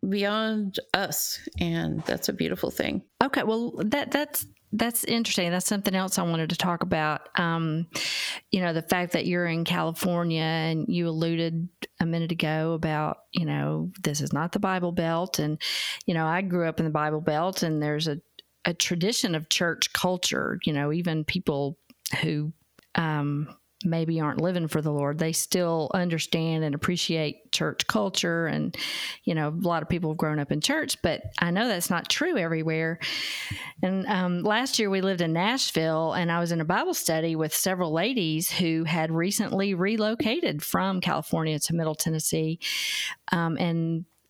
beyond us and that's a beautiful thing. Okay, well that that's that's interesting. That's something else I wanted to talk about. Um, you know, the fact that you're in California, and you alluded a minute ago about you know this is not the Bible Belt, and you know I grew up in the Bible Belt, and there's a a tradition of church culture. You know, even people who um, maybe aren't living for the Lord, they still understand and appreciate church culture and you know a lot of people have grown up in church but i know that's not true everywhere and um, last year we lived in nashville and i was in a bible study with several ladies who had recently relocated from california to middle tennessee um, and